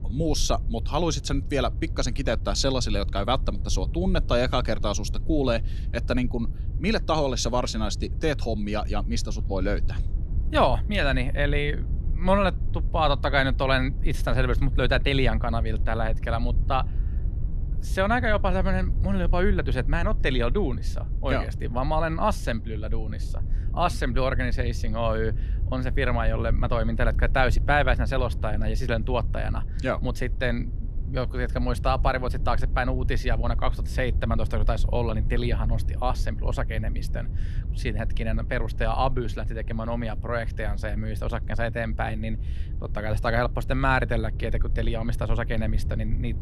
muussa, mutta haluaisit nyt vielä pikkasen kiteyttää sellaisille, jotka ei välttämättä sua tunne tai eka kertaa susta kuulee, että niin kuin, mille taholle varsinaisesti teet hommia ja mistä sut voi löytää? Joo, mieleni. Eli monelle tuppaa totta kai nyt olen itsestään selvästi, mutta löytää Telian kanavilta tällä hetkellä, mutta se on aika jopa tämmöinen, monelle jopa yllätys, että mä en ole duunissa oikeasti, Joo. vaan mä olen Assemblylla duunissa. Assembly Organization Oy, on se firma, jolle mä toimin tällä hetkellä täysipäiväisenä selostajana ja sisällön tuottajana. Mutta sitten jotkut, jotka muistaa pari vuotta sitten taaksepäin uutisia vuonna 2017, kun taisi olla, niin Teliahan nosti assembly osakeenemistön. Mutta siinä hetkinen perustaja Abys lähti tekemään omia projektejansa ja myi osakkeensa eteenpäin, niin totta kai sitä aika helppo sitten määritelläkin, että kun Telia omistaa osakenemistä,